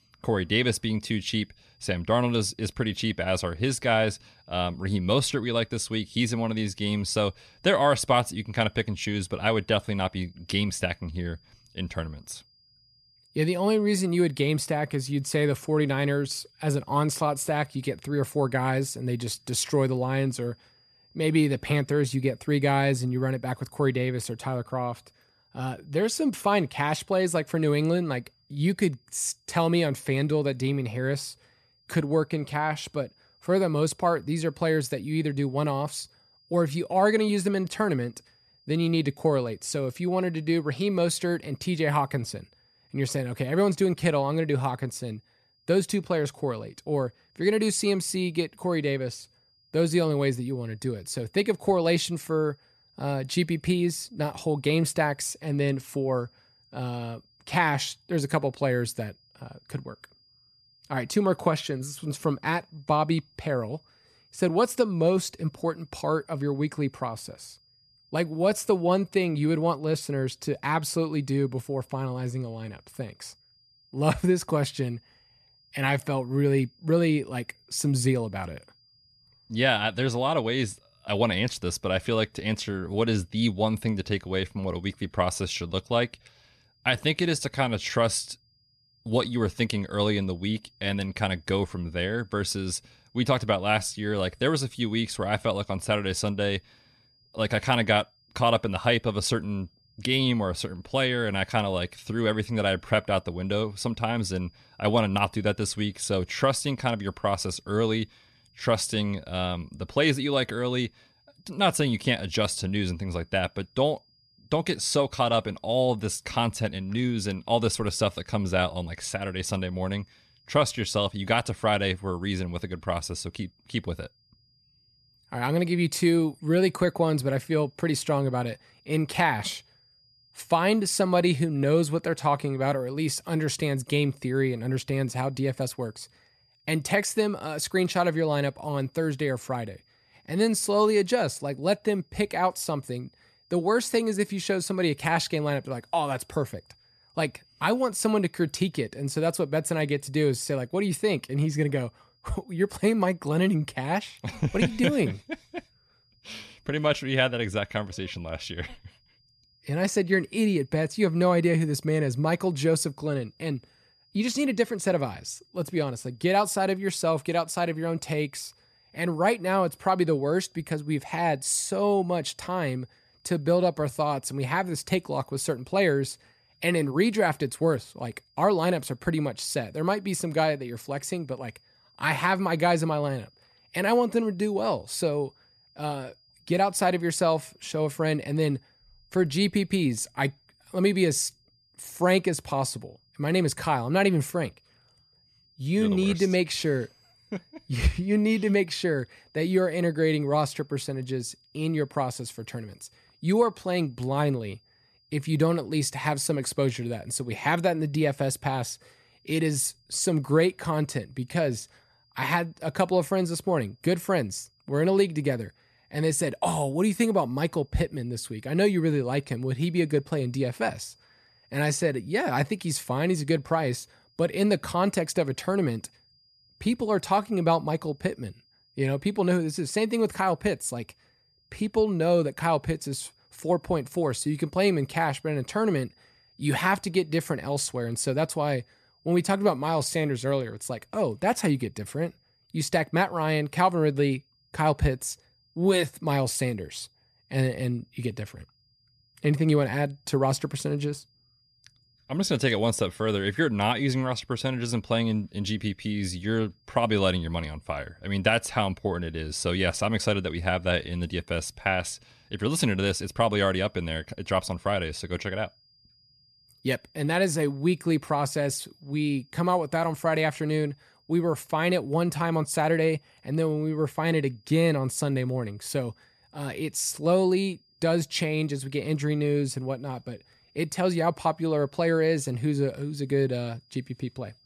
Corey Davis being too cheap. Sam Darnold is, is pretty cheap, as are his guys. Um, Raheem Mostert, we like this week. He's in one of these games. So there are spots that you can kind of pick and choose, but I would definitely not be game stacking here in tournaments. Yeah, the only reason you would game stack is you'd say the 49ers as an onslaught stack, you get three or four guys and they just destroy the Lions or maybe the Panthers. You get three guys and you run it back with Corey Davis or Tyler Croft. Uh, there's some fine cash plays like for New England, like you could tell me on FanDuel that Damien Harris could work in cash, but for the most part, these are players that you either do one-offs or if you are going to use them in a tournament, then you need to correlate. So if you wanted to do Raheem Mostert and TJ Hawkinson and you're saying, okay, everyone's doing Kittle. I'm going to do Hawkinson. Those two players correlate, or if you're going to do CMC, get Corey Davis. Those are the only ways that you want to do it. So think of correlation for, uh, GPPs, not whole game stacks. And then for, uh, Cash, there's a couple of players that uh, could work. All right, two more questions. This one's from at Bobby Peril. He said, What's the most important part of your weekly process? Like, what's the one thing you would want listeners to absolutely do before finalizing a lineup? Thanks. Love this question. And I felt really, really like some zeal about it. Yeah, there's a lot of ways I want to answer this, but I feel like to answer what is the one thing to take away from what a weekly process should look like i think it is to kind of trust what you were thinking early in the week and then kind of go from there versus we talked about last year like there was a few weeks where i felt like on saturday sunday like i kind of got caught up in the hype of a certain game or a certain player and i kind of like threw everything that i had prepped out the window sometimes and i want to not do that this week so trusting kind of your process early trusting um, the plays that you like early not saying you can't adjust to news and things like that but don't don't get so caught up in all of this content and news and all this sort of stuff that comes out on like Saturday Sunday morning. Trust yourself. You got to Friday for a reason with a good process, so keep keep with it. All right, I'm going to give you two really quick ones, but I feel pretty strong about it. In cash, find somebody who knows what they're talking about or at least understands game theory and understands how DFS works. And text them a screenshot of your lineup on Thursday or Friday. And then slowly adjust, like let them pick out something the worst thing is if you show somebody a cash game lineup, they're like, oh, that's perfect. Like, I want someone to critique it. And so that's what Betts and I get to do is say, like, what do you think? And he's going to go, you're playing Mike Glennon in cash? What are you doing? Pretty much we had that exact conversation last year. And I said, you're an idiot, Betts. You have no idea who this man is, Michael Joseph Glennon. And you just need a different set of eyes. Let's be honest. Like, get outside of yourself, get outside of your own takes. And right now, it's probably the worst because we've had so much time to build up our thoughts and we have this take lock with certain players and in redraft it's worse like our lineups are pretty much set there might be some guy that you're flexing but like i have my guys in my lineup and i want them to do well so uh, get outside of yourself show a friend and then for gpps i let me be as frank as possible my name is kyle i'm not even frank you need worst. to make sure you, you need to make sure that you're integrating roster percentages in your process for tournaments you are playing blindly if you don't at least have some exposure to that. And so we have that in the DFS pass. It is some great content because I had a couple of friends this morning, good friends, we're in a league together, and they said, "Oh, what do you think about Michael Pittman this week? I know you really like him. Would he be a good play in DFS?" And I said, "Yeah, I think he's fine. He's a good price, but in the context of a tournament, people are talking about Michael Pittman. You know, people know who this is same thing with Kyle Pitts, like." People know that Kyle Pitts is 4.4. So you can play him in cash, but in a tournament, you have to get different elsewhere. And so that's why when we talked about Miles Sanders earlier, it's like, oh, that's how you get different. You stack Matt Ryan, Calvin Ridley, Kyle Pitts with Miles Sanders, and, and you get different. Anything you want to add to roster percentages? I'm just going to take it one step further. If you're not using roster percentages and playing in, in GPPs, you're probably lighting your money on fire. I mean, that's how important it is. So, yes, I'm excited that we have that in the DFS pass. If you're listening to this, it's probably already up in there. It drops on Friday. So, go check it out. Yep. And that is a weekly process. We come out with that on Friday afternoon. We refine it one time on Saturday, and then we refine it again on Sunday morning. So, uh, it slowly does change as we get injury news and whatnot. But, it tells you how popular a player is and who's a who's a good uh, GPP play.